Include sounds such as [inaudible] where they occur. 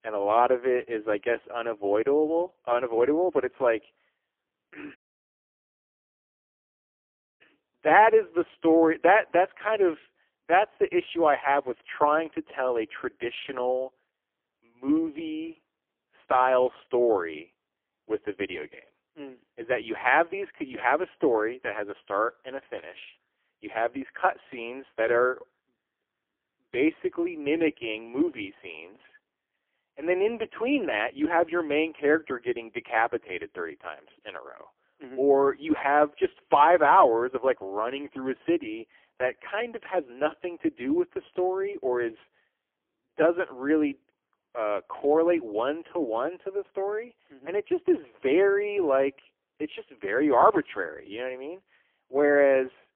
and a lot of it is, I guess, unavoidable, unavoidable, but it's like [clears throat] that is the story that that's kind of that's the issue I have with trying to tell a traditional movie style story with the video game mm. is that you have these you have a story that has a start and a finish you have these cut scenes that are basically mimicking movie scenes and then in between that you have your main character getting decapitated 30 times in a row mm-hmm. or you have just 5 hours of like running through a city that kind of has nothing to do with the story or is doesn't really uh, correlate one-to-one to the story. Mm-hmm. And it just is very like, it's just very arbitrary. You know what I mean? Whereas